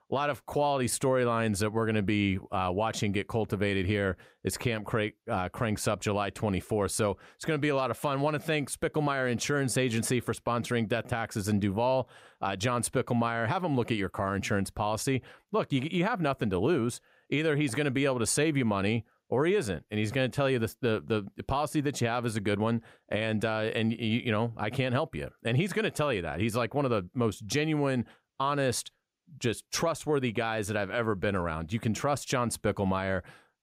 a lot of quality storylines that we're going to be uh, watching get cultivated here as Camp Cr- uh, Crank's up July twenty fourth. So it's going to be a lot of fun. I want to thank Spicklemeyer Insurance Agency for sponsoring death taxes in Duval. Uh, John Spicklemeyer, have him look at your car insurance policy. Look, you, you have nothing to lose either. He's going to be able to save you money, or he isn't, and he's going to tell you the the, the policy that you have is a good one. And uh, and y- you know, I can't help you. And he's going to tell you that he's like one of the most genuine, honest just trustworthy guys that I've ever been around. You can trust John Spickelmeyer.